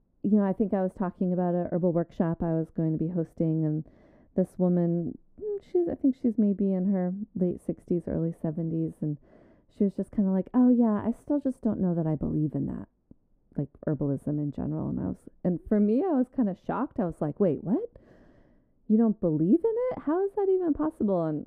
you know i think i was talking about a herbal workshop i was going to be hosting and this woman she's i think she's maybe in her late 60s early 70s and she was just kind of like oh yeah i still just don't know that i believe in that like herbalism in general and i was and for me i was kind of shocked i was like wait what you don't believe in it how is that even possible and